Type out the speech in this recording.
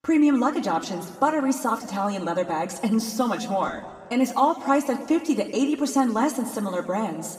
premium luggage options, buttery soft Italian leather bags, and so much more. And is all priced at 50 to 80% less than similar brands.